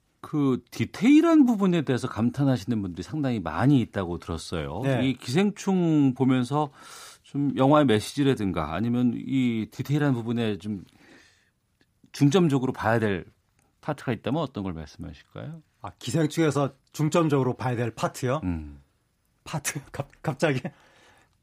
그 디테일한 부분에 대해서 감탄하시는 분들이 상당히 많이 있다고 들었어요 네. 이 기생충 보면서 좀 영화의 메시지라든가 아니면 이 디테일한 부분에 좀 중점적으로 봐야 될 파트가 있다면 어떤 걸 말씀하실까요 아 기생충에서 중점적으로 봐야 될 파트요 음. 파트 가, 갑자기